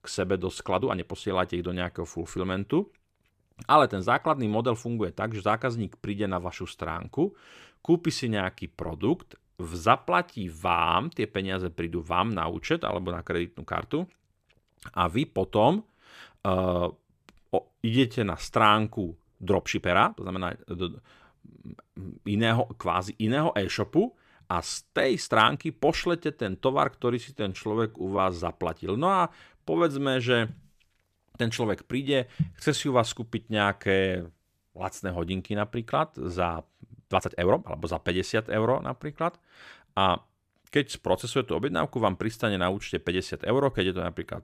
k sebe do skladu a neposielate ich do nejakého fulfillmentu. Ale ten základný model funguje tak, že zákazník príde na vašu stránku, kúpi si nejaký produkt, zaplatí vám, tie peniaze prídu vám na účet alebo na kreditnú kartu a vy potom Uh, idete na stránku Shipera, to znamená iného, kvázi iného e-shopu a z tej stránky pošlete ten tovar, ktorý si ten človek u vás zaplatil. No a povedzme, že ten človek príde, chce si u vás kúpiť nejaké lacné hodinky napríklad za 20 eur alebo za 50 eur napríklad a keď procesuje tú objednávku, vám pristane na účte 50 eur, keď je to napríklad